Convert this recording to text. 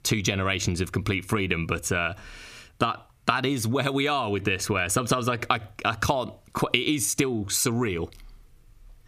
two generations of complete freedom. But that—that uh, that is where we are with this. Where sometimes I—I I, I can't. Quite, it is still surreal.